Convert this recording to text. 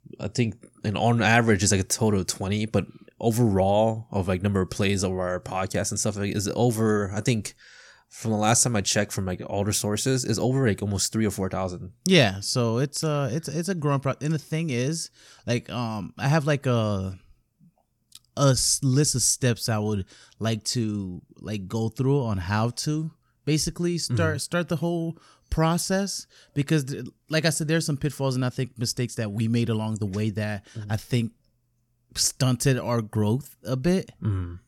i think and on average is like a total of 20 but overall of like number of plays over our podcast and stuff like, is over i think from the last time i checked from like all the sources is over like almost three or four thousand yeah so it's uh it's it's a growing product, and the thing is like um i have like a... Uh a list of steps i would like to like go through on how to basically start mm-hmm. start the whole process because like i said there there's some pitfalls and i think mistakes that we made along the way that mm-hmm. i think stunted our growth a bit mm-hmm.